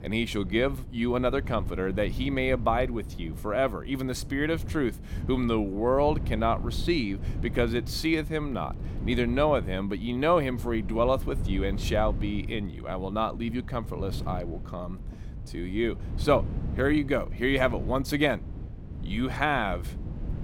and he shall give you another comforter, that he may abide with you forever, even the Spirit of truth, whom the world cannot receive, because it seeth him not, neither knoweth him. But ye know. Him for he dwelleth with you and shall be in you. I will not leave you comfortless, I will come to you. So, here you go. Here you have it once again. You have